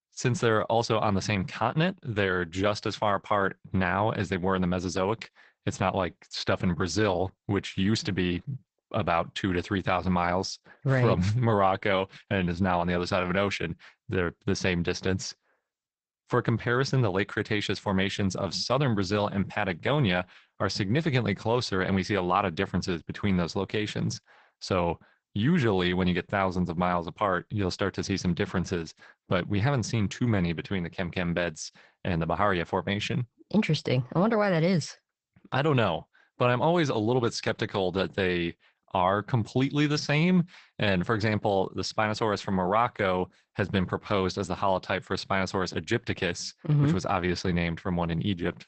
since they're also on the same continent they're just as far apart now as they were in the mesozoic it's not like stuff in brazil which used to be about 2 to 3000 miles right. from morocco and is now on the other side of an ocean they're the same distance for comparison the late cretaceous formations of southern brazil and patagonia are significantly closer and we see a lot of differences between those locations so Usually when you get thousands of miles apart you'll start to see some differences but we haven't seen too many between the Kem Kem Beds and the Baharia Formation. Interesting. I wonder why that is. I don't know, but I'm always a little bit skeptical that they are completely the same and for example the Spinosaurus from Morocco has been proposed as the holotype for Spinosaurus aegypticus mm-hmm. which was obviously named from one in Egypt